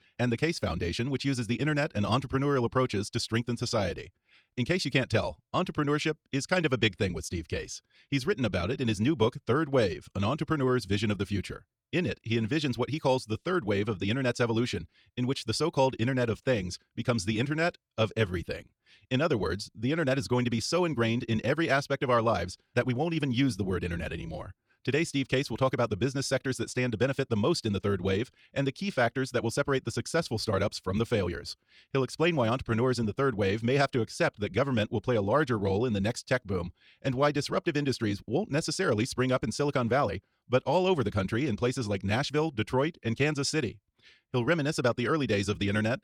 and the Case Foundation, which uses the Internet and entrepreneurial approaches to strengthen society. In case you can't tell, entrepreneurship is kind of a big thing with Steve Case. He's written about it in his new book, Third Wave An Entrepreneur's Vision of the Future. In it, he envisions what he calls the third wave of the Internet's evolution, in which the so called Internet of Things becomes the Internet of Everything. In other words, the internet is going to be so ingrained in every aspect of our lives that we won't even use the word internet anymore. Today, Steve Case will talk about the business sectors that stand to benefit the most in the third wave and the key factors that will separate the successful startups from the failures. He'll explain why entrepreneurs in the third wave may have to accept that government will play a larger role in the next tech boom. And why disruptive industries won't necessarily spring up in Silicon Valley, but all over the country in places like Nashville, Detroit, and Kansas City. He'll reminisce about the early days of the Internet